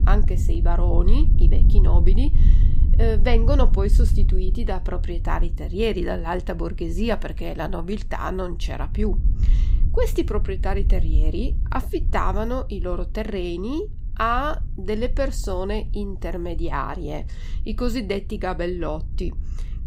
anche se i baroni, i vecchi nobili, vengono poi sostituiti da proprietari terrieri, dall'alta borghesia, perché la nobiltà non c'era più. Questi proprietari terrieri affittavano i loro terreni a delle persone intermediarie, i cosiddetti gabellotti,